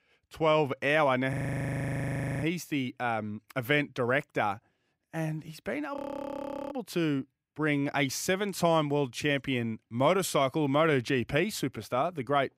12 Hour. Now he's the um, event director, and he's been able to. Bring a seven-time world champion motorcycle MotoGP superstar, the great